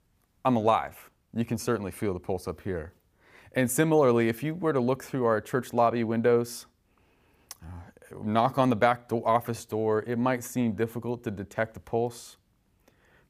I'm alive. You can certainly feel the pulse up here. And similarly, if you were to look through our church lobby windows, uh, knock on the back door, office door, it might seem difficult to detect the pulse.